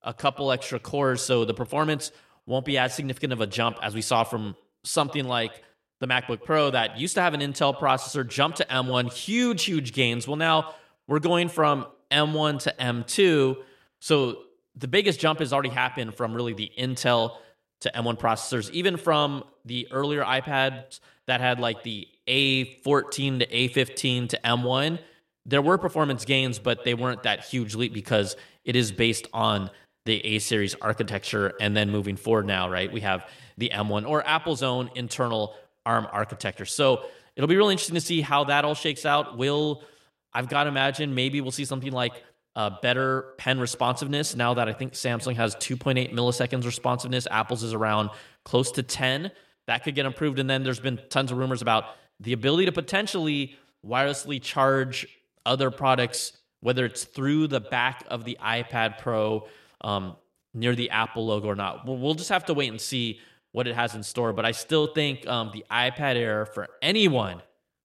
a couple extra cores. So the performance won't be as significant of a jump as we saw from something like the MacBook Pro that used to have an Intel processor jump to M1, huge, huge gains. Well, now we're going from M1 to M2. So the biggest jump has already happened from really the Intel to M1 processors even from the earlier iPads that had like the A14 to A15 to M1 there were performance gains but they weren't that huge leap because it is based on the A series architecture and then moving forward now right we have the M1 or Apple's own internal ARM architecture. So it'll be really interesting to see how that all shakes out. Will I've got to imagine maybe we'll see something like uh, better pen responsiveness now that i think samsung has 2.8 milliseconds responsiveness apple's is around close to 10 that could get improved and then there's been tons of rumors about the ability to potentially wirelessly charge other products whether it's through the back of the ipad pro um, near the apple logo or not well, we'll just have to wait and see what it has in store but i still think um, the ipad air for anyone